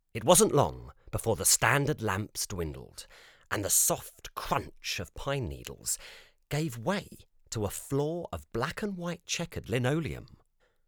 It wasn't long before the standard lamps dwindled and the soft crunch of pine needles gave way to a floor of black and white checkered linoleum.